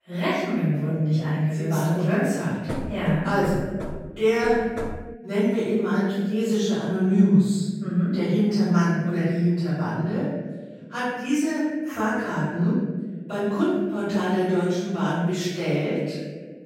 rechnungen wurden nicht eingelöst. sie waren nicht oder? bezahlt ja also der nennen wir ihn mal chinesische anonymous mhm. der hintermann oder die hinterbande hat diese fahrkarten beim Kundenportal der Deutschen Bahn bestellt